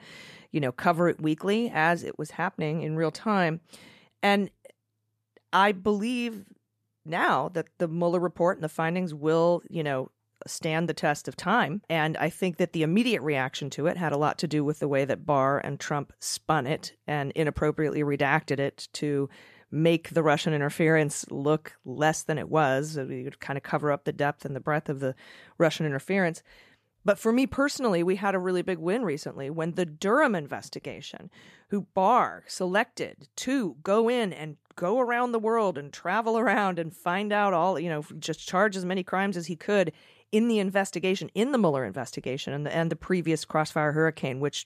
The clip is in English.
you know, cover it weekly as it was happening in real time. And I believe now that the Mueller report and the findings will, you know, stand the test of time and I think that the immediate reaction to it had a lot to do with the way that Barr and Trump spun it and inappropriately redacted it to Make the Russian interference look less than it was. We would kind of cover up the depth and the breadth of the Russian interference. But for me personally, we had a really big win recently when the Durham investigation, who Barr selected to go in and go around the world and travel around and find out all, you know, just charge as many crimes as he could in the investigation, in the Mueller investigation and the, and the previous crossfire hurricane, which